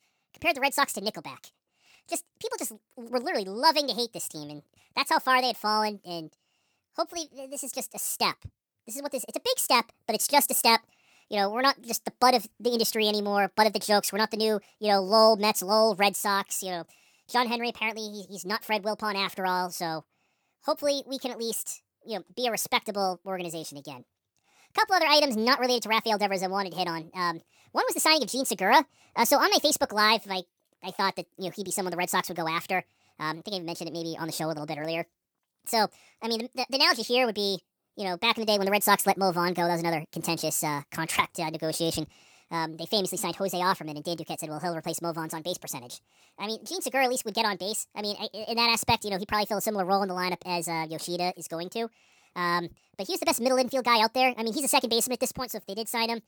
compared the Red Sox to Nickelback. Just people just were literally loving to hate this team, and that's how far they had fallen. And hopefully, th- this is just a step. This is what this. It's a big step, but it's just a step. You know, we're not just the butt of the industry anymore, butt of the jokes. We're not the new, you know, Lowell Mets, Lowell Red Sox. You know, John Henry, apparently he's not Fred Wilpon after all. So hopefully we can at least, you know, be a respectable organization again. A couple other items not related to Raphael Devers I wanted to hit on. Um, one was the signing of Gene Segura. Uh, so on my Facebook Live, like, I thought that you know he'd be someone the Red Sox would go after. Um, I think I even mentioned it maybe on the show a little bit earlier. So, I mean, the the, the analogy here would be, you know, back in the day when the Red Sox let Mo Vaughn go, that was another contentious uh, contract uh, negotiation. Um, they famously signed Jose Offerman, and Dan Duquette said, "Well, he'll replace Mo Vaughn's on base percentage." I mean, Gene Segura at least would get on base. I mean, I, in that aspect, you know, he'd probably fill a similar role in the lineup as uh, Yoshida is going to. Um, but he was the best middle infield guy out there. I mean, he's a second baseman at this point. So if they did sign him,